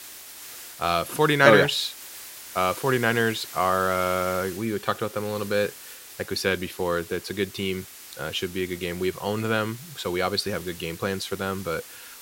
uh 49ers oh, yeah. uh 49ers are uh we talked about them a little bit like we said before that's a good team uh should be a good game we've owned them so we obviously have good game plans for them but